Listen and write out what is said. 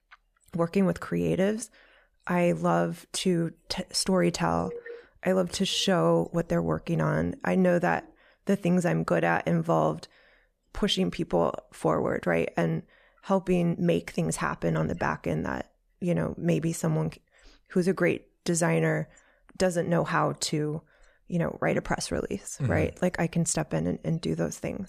working with creatives. I love to t- story tell. I love to show what they're working on. I know that the things I'm good at involved pushing people forward, right, and helping make things happen on the back end. That you know, maybe someone who's a great designer doesn't know how to you know write a press release right mm-hmm. like i can step in and, and do those